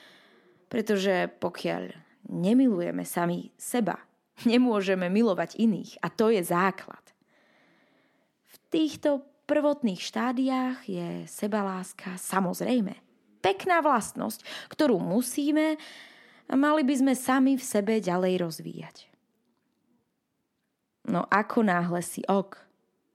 pretože pokiaľ nemilujeme sami seba, nemôžeme milovať iných a to je základ. V týchto prvotných štádiách je sebaláska samozrejme pekná vlastnosť, ktorú musíme a mali by sme sami v sebe ďalej rozvíjať. No, ako náhle si ok,